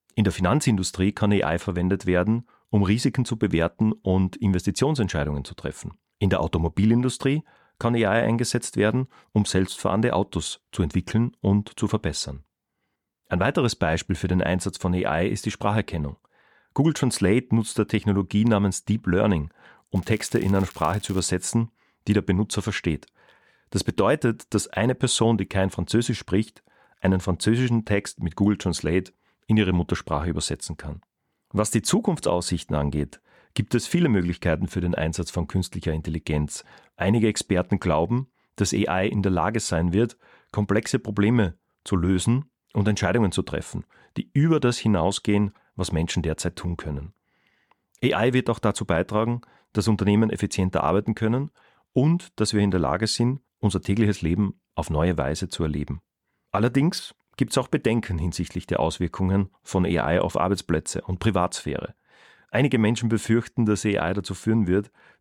In der Finanzindustrie kann AI verwendet werden, um Risiken zu bewerten und Investitionsentscheidungen zu treffen. In der Automobilindustrie kann AI eingesetzt werden, um selbstfahrende Autos zu entwickeln und zu verbessern. Ein weiteres Beispiel für den Einsatz von AI ist die Spracherkennung. Google Translate nutzt eine Technologie namens Deep Learning, um Texte in eine Sprache zu übersetzen, die der Benutzer versteht. Das bedeutet, dass eine Person, die kein Französisch spricht, einen französischen Text mit Google Translate in ihre Muttersprache übersetzen kann. Was die Zukunftsaussichten angeht, gibt es viele Möglichkeiten für den Einsatz von künstlicher Intelligenz. Einige Experten glauben, dass AI in der Lage sein wird, komplexe Probleme zu lösen und Entscheidungen zu treffen, die über das hinausgehen, was Menschen derzeit tun können. AI wird auch dazu beitragen, dass Unternehmen effizienter arbeiten können und dass wir in der Lage sind, unser tägliches Leben auf neue Weise zu erleben. Allerdings, gibt es auch Bedenken hinsichtlich der Auswirkungen von AI auf Arbeitsplätze und Privatsphäre. Einige Menschen befürchten, dass AI dazu führen wird,